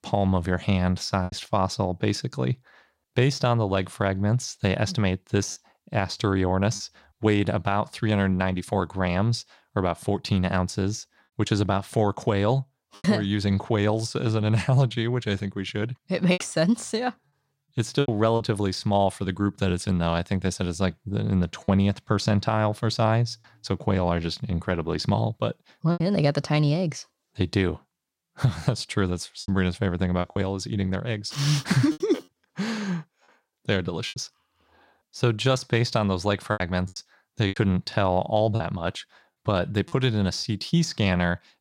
palm of your hand sized fossil basically based on the leg fragments they estimate this asteriornis weighed about 394 grams or about 14 ounces which is about four quail we're using quails as an analogy which i think we should it makes sense yeah it's still relatively small for the group that it's in, though. I think they said it's like in the 20th percentile for size. So, quail are just incredibly small, but. Well, yeah, they got the tiny eggs. They do. That's true. That's Sabrina's favorite thing about quail is eating their eggs. They're delicious. So, just based on those leg fragments, they couldn't tell all that much, but they put it in a CT scanner,